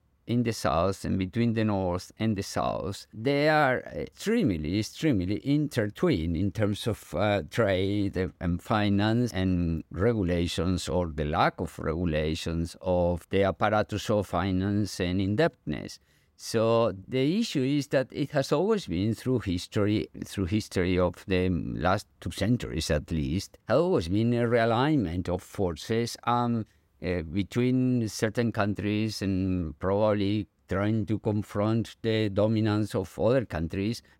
In the South and between the North and the South, they are extremely, extremely intertwined in terms of uh, trade and finance and regulations or the lack of regulations of the apparatus of finance and indebtedness. So the issue is that it has always been through history, through history of the last two centuries at least, has always been a realignment of forces. Um, uh, between certain countries and probably trying to confront the dominance of other countries,